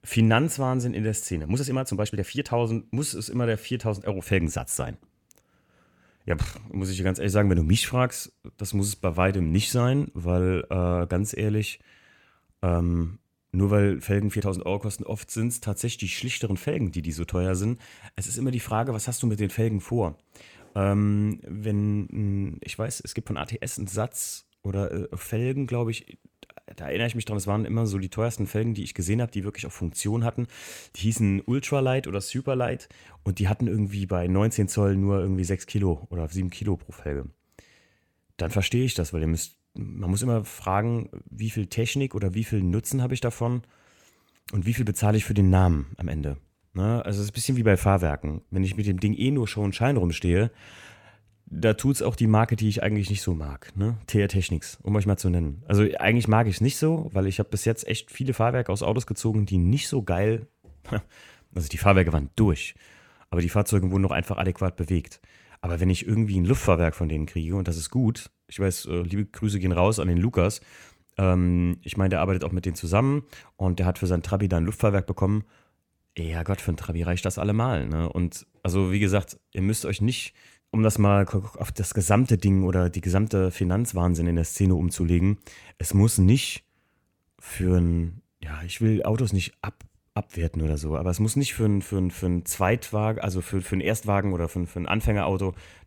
Finanzwahnsinn in der Szene, muss es immer zum Beispiel der 4000, muss es immer der 4000 Euro Felgensatz sein? Ja, pff, muss ich ganz ehrlich sagen, wenn du mich fragst, das muss es bei weitem nicht sein, weil äh, ganz ehrlich, ähm, nur weil Felgen 4000 Euro kosten, oft sind es tatsächlich die schlichteren Felgen, die die so teuer sind. Es ist immer die Frage, was hast du mit den Felgen vor? Ähm, wenn, ich weiß, es gibt von ATS einen Satz oder Felgen, glaube ich, da erinnere ich mich dran, es waren immer so die teuersten Felgen, die ich gesehen habe, die wirklich auch Funktion hatten. Die hießen Ultra Light oder Super Light und die hatten irgendwie bei 19 Zoll nur irgendwie 6 Kilo oder 7 Kilo pro Felge. Dann verstehe ich das, weil ihr müsst. Man muss immer fragen, wie viel Technik oder wie viel Nutzen habe ich davon und wie viel bezahle ich für den Namen am Ende. Ne? Also es ist ein bisschen wie bei Fahrwerken. Wenn ich mit dem Ding eh nur schon Schein rumstehe, da tut es auch die Marke, die ich eigentlich nicht so mag. Ne? TR Technics, um euch mal zu nennen. Also eigentlich mag ich es nicht so, weil ich habe bis jetzt echt viele Fahrwerke aus Autos gezogen, die nicht so geil. Also die Fahrwerke waren durch, aber die Fahrzeuge wurden noch einfach adäquat bewegt. Aber wenn ich irgendwie ein Luftfahrwerk von denen kriege, und das ist gut. Ich weiß, liebe Grüße gehen raus an den Lukas. Ich meine, der arbeitet auch mit denen zusammen und der hat für sein Trabi da ein Luftfahrwerk bekommen. Ja, Gott, für ein Trabi reicht das allemal. Ne? Und also, wie gesagt, ihr müsst euch nicht, um das mal auf das gesamte Ding oder die gesamte Finanzwahnsinn in der Szene umzulegen, es muss nicht für ein, ja, ich will Autos nicht ab. Abwerten oder so. Aber es muss nicht für einen für für ein Zweitwagen, also für, für einen Erstwagen oder für ein, für ein Anfängerauto,